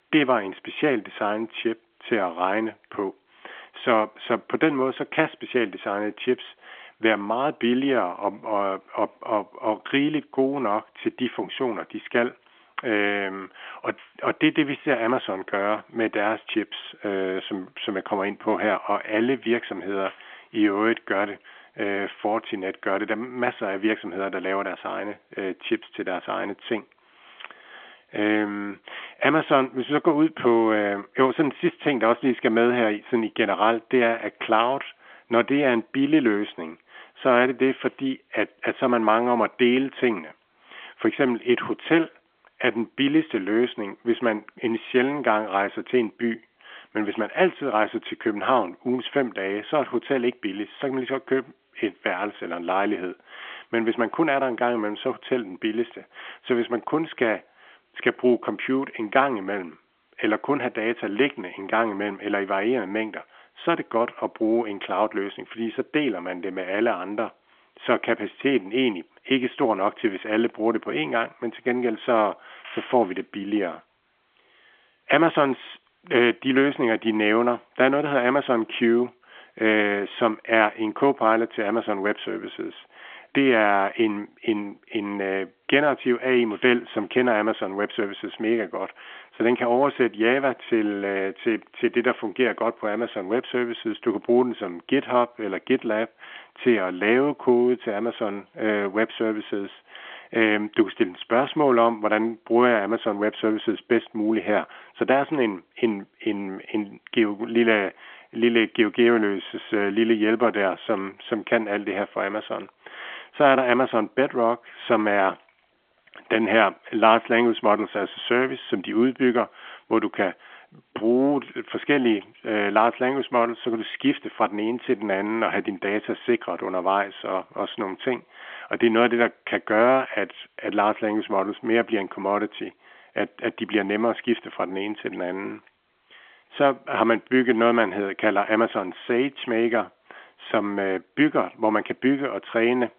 Det var en design chip til at regne på. Så, så på den måde så kan specialdesignede chips være meget billigere og og og, og, og rigeligt gode nok til de funktioner de skal. Øhm, og, og det er det vi ser Amazon gøre med deres chips, øh, som som er kommer ind på her, og alle virksomheder i øvrigt gør det. Øh, Fortinet gør det. Der er masser af virksomheder, der laver deres egne øh, chips til deres egne ting. Øhm, Amazon, hvis vi så går ud på, øh, jo, sådan den sidste ting, der også lige skal med her sådan i generelt, det er at cloud. Når det er en billig løsning, så er det det, fordi at, at så er man mange om at dele tingene. For eksempel et hotel at den billigste løsning, hvis man en sjælden gang rejser til en by, men hvis man altid rejser til København ugens 5 dage, så er et hotel ikke billigt, så kan man lige så godt købe en værelse eller en lejlighed. Men hvis man kun er der en gang imellem, så er hotellet den billigste. Så hvis man kun skal, skal bruge compute en gang imellem, eller kun have data liggende en gang imellem, eller i varierende mængder, så er det godt at bruge en cloud-løsning, fordi så deler man det med alle andre. Så er kapaciteten enig ikke stor nok til, hvis alle bruger det på en gang, men til gengæld, så, så får vi det billigere. Amazons, de løsninger, de nævner, der er noget, der hedder Amazon Q, som er en co-pilot til Amazon Web Services. Det er en... en, en generativ AI-model, som kender Amazon Web Services mega godt. Så den kan oversætte Java til, til, til det, der fungerer godt på Amazon Web Services. Du kan bruge den som GitHub eller GitLab til at lave kode til Amazon Web Services. Du kan stille en spørgsmål om, hvordan bruger jeg Amazon Web Services bedst muligt her. Så der er sådan en en, en, en geog- lille lille løses lille hjælper der, som, som kan alt det her for Amazon. Så er der Amazon Bedrock, som er den her Large Language Models as a Service, som de udbygger, hvor du kan bruge forskellige uh, Large Language Models, så kan du skifte fra den ene til den anden og have din data sikret undervejs og, og sådan nogle ting. Og det er noget af det, der kan gøre, at, at Large Language Models mere bliver en commodity, at, at de bliver nemmere at skifte fra den ene til den anden. Så har man bygget noget, man hed, kalder Amazon SageMaker, som øh, bygger, hvor man kan bygge og træne